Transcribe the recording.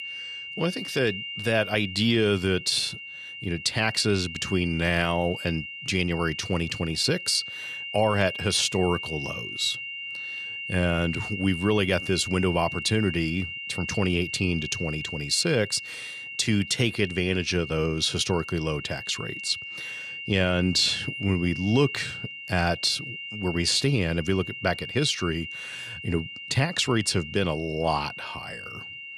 well i think that that idea that you know taxes between now and january 2026 are at historical lows and we've really got this window of opportunity from 2018 to 2026 to take advantage of those historically low tax rates and when we look at where we stand if you look back at history you know tax rates have been a lot higher uh,